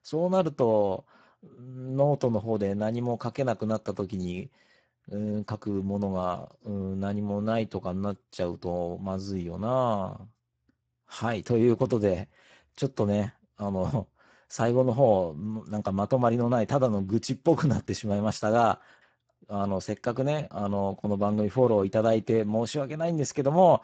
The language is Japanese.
そうなると、ノートの方で何も書けなくなった時に、書くものが何もないとかになっちゃうとまずいよな。はい。ということで、ちょっとね、あの 、最後の方、なんかまとまりのない、ただの愚痴っぽくなってしまいましたが、あのせっかくね、あのこの番組フォローをいただいて申し訳ないんですけども